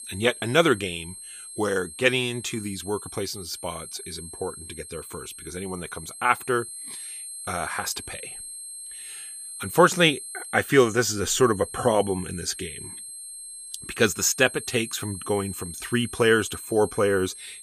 And yet another game where getting into these worker placement spots is important to get there first, because anyone that comes after uh, has to pay. Unfortunately, I feel that this is a sort of a problem in this game because the step it takes from going from three players to four players